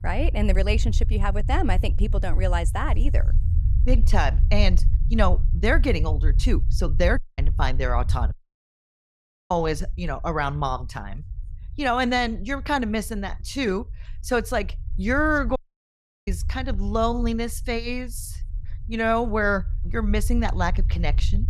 right? And the relationship you have with them. I think people don't realize that either. Big time. And, you know, they're getting older too. So they're trying to find their autonomy, always, you know, around mom time, you know, and then you're kind of missing that too. So it's like, you're going these kind of loneliness phase you know where you're missing that lack of connection